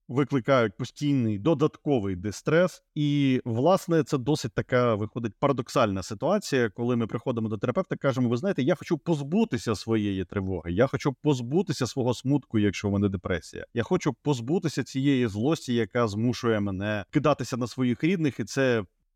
Викликають постійний додатковий дистрес, і власне це досить така виходить парадоксальна ситуація. Коли ми приходимо до терапевта, кажемо, ви знаєте, я хочу позбутися своєї тривоги, я хочу позбутися свого смутку, якщо в мене депресія. Я хочу позбутися цієї злості, яка змушує мене кидатися на своїх рідних, і це